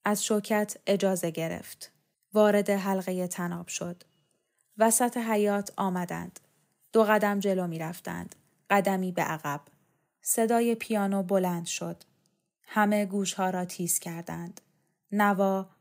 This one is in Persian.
از شوکت اجازه گرفت. وارد حلقه تناب شد. وسط حیات آمدند. دو قدم جلو می رفتند. قدمی به عقب. صدای پیانو بلند شد. همه گوشها را تیز کردند. نوا